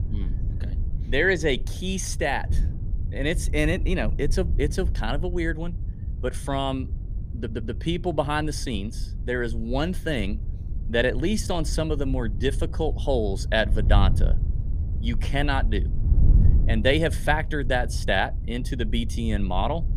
Mm, okay. There is a key stat, and it's in it, you know, it's a it's a kind of a weird one, but from the people behind the scenes, there is one thing that at least on some of the more difficult holes at Vedanta, you cannot do. And they have factored that stat into the BTN model.